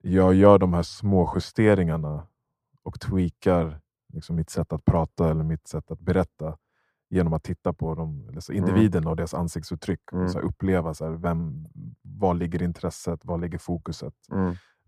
jag gör de här små justeringarna och tweakar liksom mitt sätt att prata eller mitt sätt att berätta. Genom att titta på individerna och deras ansiktsuttryck. Mm. Och så här, uppleva var ligger intresset vad ligger fokuset mm.